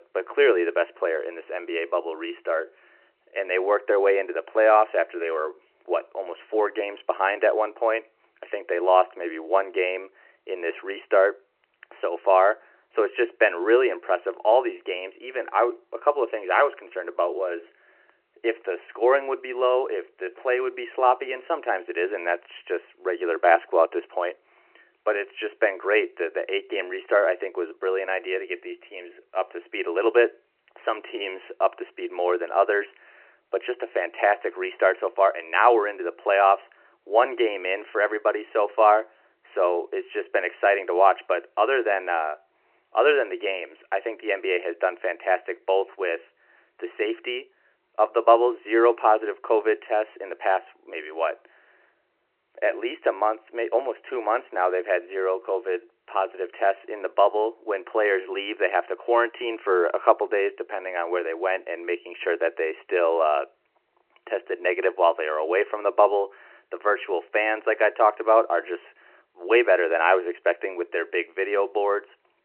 but clearly the best player in this NBA bubble restart. And they worked their way into the playoffs after they were, what, almost four games behind at one point. I think they lost maybe one game in this restart so far. So it's just been really impressive. All these games, even I, a couple of things I was concerned about was. If the scoring would be low, if the play would be sloppy, and sometimes it is, and that's just regular basketball at this point. But it's just been great. The the eight game restart I think was a brilliant idea to get these teams up to speed a little bit. Some teams up to speed more than others, but just a fantastic restart so far. And now we're into the playoffs, one game in for everybody so far. So it's just been exciting to watch. But other than uh, other than the games, I think the NBA has done fantastic both with the safety. Of the bubble, zero positive COVID tests in the past, maybe what, at least a month, almost two months now, they've had zero COVID positive tests in the bubble. When players leave, they have to quarantine for a couple days, depending on where they went and making sure that they still uh, tested negative while they are away from the bubble. The virtual fans, like I talked about, are just way better than I was expecting with their big video boards.